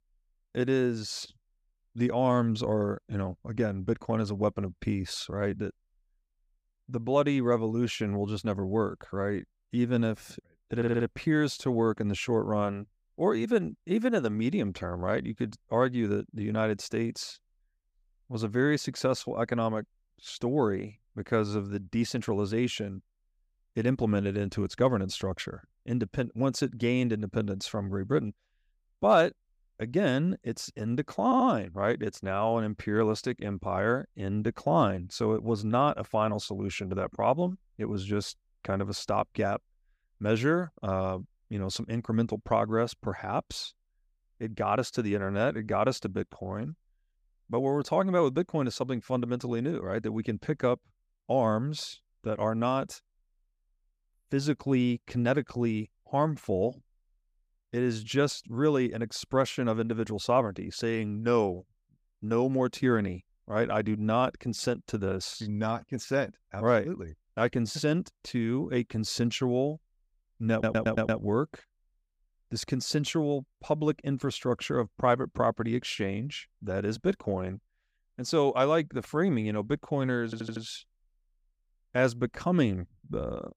It is, the arms are you know again, Bitcoin is a weapon of peace, right? That, the bloody revolution will just never work, right? Even if it appears to work in the short run, or even even in the medium term, right? You could argue that the United States was a very successful economic story because of the decentralization it implemented into its governance structure independent once it gained independence from Great Britain. But again, it's in decline, right? It's now an imperialistic Empire in decline. So it was not a final solution to that problem. It was just kind of a stopgap measure. Uh, you know, some incremental progress perhaps it got us to the internet, it got us to Bitcoin. But what we're talking about with Bitcoin is something fundamentally new, right? That we can pick up arms that are not physically, kinetically harmful. It is just really an expression of individual sovereignty, saying, no, no more tyranny, right? I do not consent to this. Do not consent. Absolutely. I consent to a consensual network, this consensual public infrastructure of private property exchange that is Bitcoin. And so I like the framing, you know, Bitcoiners as becoming uh,